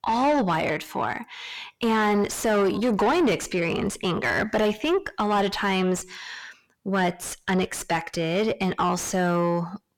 all wired for and so you're going to experience anger, but I think a lot of times what's unexpected, and also